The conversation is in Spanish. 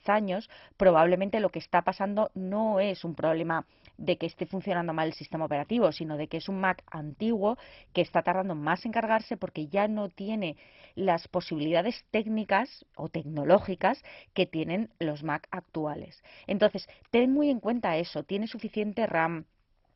años, probablemente lo que está pasando no es un problema de que esté funcionando mal el sistema operativo, sino de que es un Mac antiguo que está tardando más en cargarse porque ya no tiene las posibilidades técnicas o tecnológicas que tienen los Mac actuales. Entonces, ten muy en cuenta eso, tiene suficiente RAM.